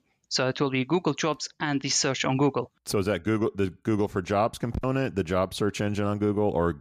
so it will be google jobs and the search on google so is that google the google for jobs component the job search engine on google or